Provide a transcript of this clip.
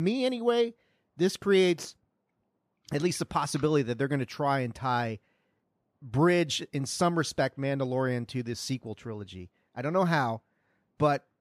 me, anyway. This creates at least the possibility that they're going to try and tie bridge in some respect Mandalorian to this sequel trilogy. I don't know how, but